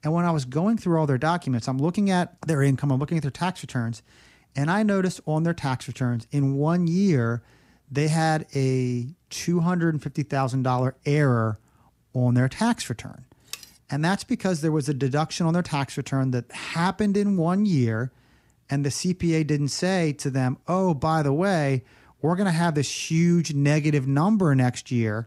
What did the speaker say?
And when I was going through all their documents, I'm looking at their income, I'm looking at their tax returns, and I noticed on their tax returns in one year they had a $250,000 error. On their tax return. And that's because there was a deduction on their tax return that happened in one year, and the CPA didn't say to them, oh, by the way, we're going to have this huge negative number next year.